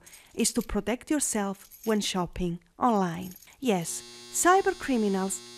is to protect yourself when shopping online. Yes, Cybercriminals